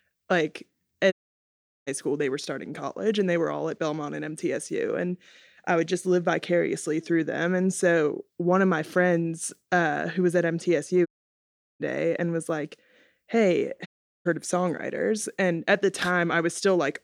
like as high school they were starting college and they were all at belmont and mtsu and I would just live vicariously through them. And so one of my friends uh, who was at MTSU one day and was like, Hey, heard of songwriters? And at the time, I was still like